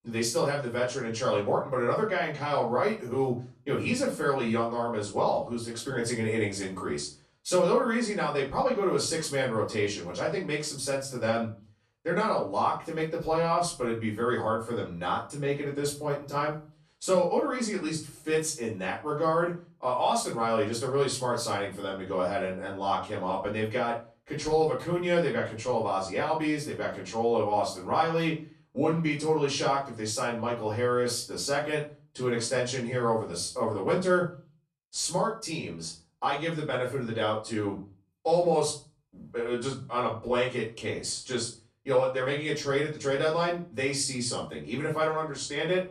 They still have the veteran in Charlie Morton, but another guy in Kyle Wright who, you know, he's a fairly young arm as well, who's experiencing an innings increase. So with Odorizzi now, they probably go to a six man rotation, which I think makes some sense to them. They're not a lock to make the playoffs, but it'd be very hard for them not to make it at this point in time. So Odorizzi at least fits in that regard. Uh, Austin Riley, just a really smart signing for them to go ahead and, and lock him up, and they've got control of Acuna, they've got control of Ozzy Albies. they've got control of Austin Riley. Wouldn't be totally shocked if they signed Michael Harris the second to an extension here over the over the winter. Smart teams, I give the benefit of the doubt to almost uh, just on a blanket case. Just you know what, they're making a trade at the trade deadline. They see something, even if I don't understand it,